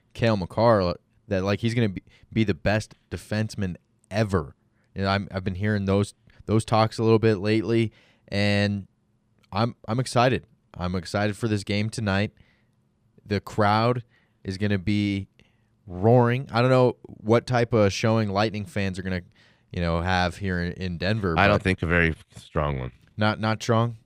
Kale McCarl, that like he's gonna be, be the best defenseman ever. You know, i I've been hearing those those talks a little bit lately. And I'm I'm excited. I'm excited for this game tonight. The crowd is going to be roaring. I don't know what type of showing Lightning fans are going to, you know, have here in Denver. I don't think a very strong one. Not not strong.